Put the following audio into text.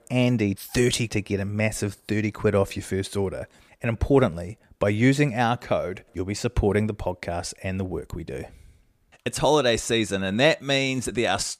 ANDY30 to get a massive 30 quid off your first order. And importantly, by using our code, you'll be supporting the podcast and the work we do. It's holiday season and that means that there are